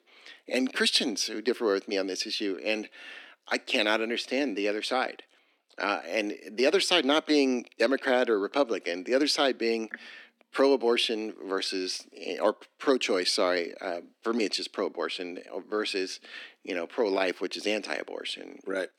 and Christians who differ with me on this issue. And I cannot understand the other side. Uh, and the other side not being Democrat or Republican, the other side being pro abortion versus, or pro choice, sorry. Uh, for me, it's just pro abortion versus, you know, pro life, which is anti abortion. Right.